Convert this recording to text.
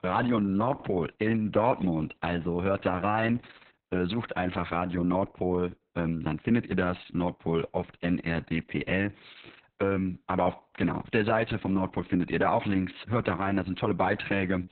Radio Nordpol in Dortmund. Also hört da rein. Sucht einfach Radio Nordpol, ähm, dann findet ihr das. Nordpol oft NRDPL. Ähm, aber auf, genau, auf der Seite vom Nordpol findet ihr da auch Links. Hört da rein, da sind tolle Beiträge.